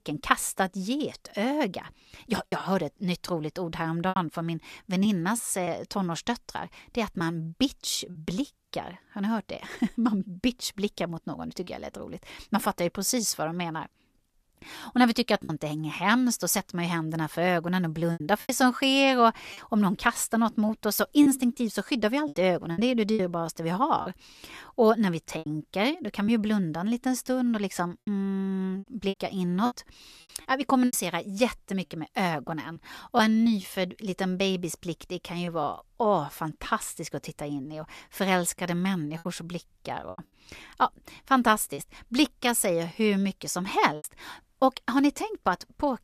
kastat ett öga. Jag, jag hörde ett nytt roligt ord häromdagen från min väninnas tonårsdöttrar. Det är att man bitch-blickar. Har ni hört det? Man bitch-blickar mot någon, det tycker jag är roligt. Man fattar ju precis vad de menar. Och När vi tycker att nånting hänger hemskt då sätter man ju händerna för ögonen och blundar för det som sker. och Om någon kastar något mot oss så instinktivt så skyddar vi alltid ögonen, det är det dyrbaraste vi har. Och när vi tänker, då kan vi ju blunda en liten stund och liksom mm, blicka inåt. Ja, vi kommunicerar jättemycket med ögonen. Och en nyfödd liten bebisblick, det kan ju vara fantastiskt att titta in i. Och förälskade människors blickar. Och, ja, Fantastiskt. Blickar säger hur mycket som helst. Och har ni tänkt på att